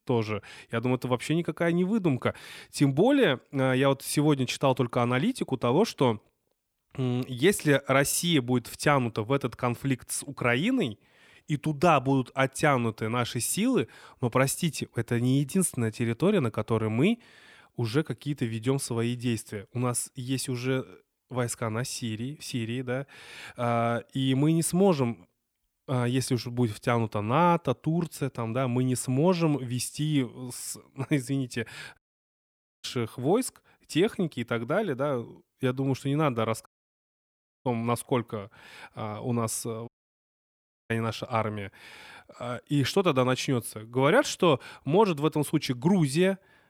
тоже, я думаю, это вообще никакая не выдумка. Тем более, я вот сегодня читал только аналитику того, что если Россия будет втянута в этот конфликт с Украиной, и туда будут оттянуты наши силы, но, ну, простите, это не единственная территория, на которой мы уже какие-то ведем свои действия. У нас есть уже войска на Сирии, в Сирии, да, и мы не сможем если уж будет втянута НАТО, Турция, там, да, мы не сможем вести с, извините, наших войск, техники и так далее. Да. Я думаю, что не надо рассказывать том, насколько а, у нас вообще состоянии наша армия, а, и что тогда начнется? Говорят, что может в этом случае Грузия